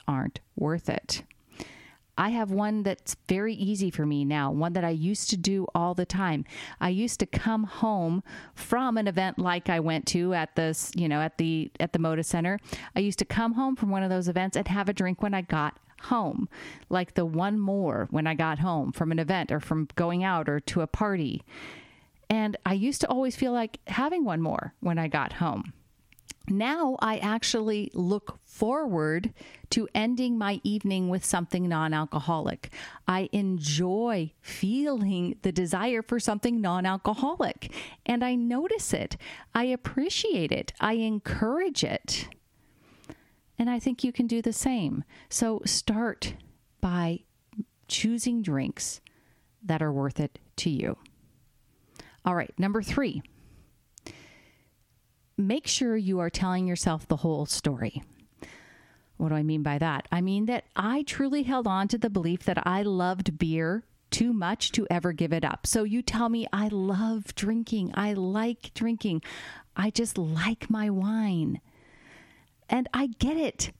aren't worth it. I have one that's very easy for me now, one that I used to do all the time. I used to come home from an event like I went to at this, you know, at the at the Moda Center. I used to come home from one of those events and have a drink when I got home, like the one more when I got home from an event or from going out or to a party. And I used to always feel like having one more when I got home. Now I actually look forward to ending my evening with something non alcoholic. I enjoy feeling the desire for something non alcoholic and I notice it. I appreciate it. I encourage it. And I think you can do the same. So start by choosing drinks that are worth it to you. All right, number three, make sure you are telling yourself the whole story. What do I mean by that? I mean that I truly held on to the belief that I loved beer too much to ever give it up. So you tell me I love drinking. I like drinking. I just like my wine. And I get it